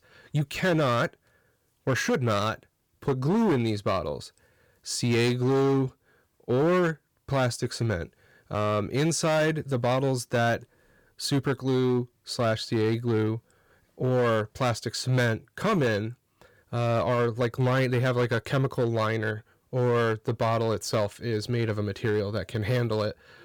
you cannot or should not put glue in these bottles ca glue or plastic cement um, inside the bottles that super glue slash ca glue or plastic cement come in uh, are like line, they have like a chemical liner or the bottle itself is made of a material that can handle it